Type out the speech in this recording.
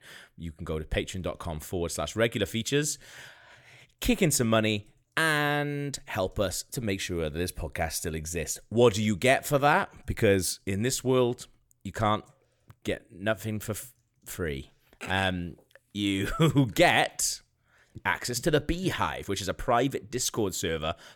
you can go to patreon.com forward slash regular features, kick in some money. And help us to make sure that this podcast still exists. What do you get for that? Because in this world you can't get nothing for f- free. Um you get access to the Beehive, which is a private Discord server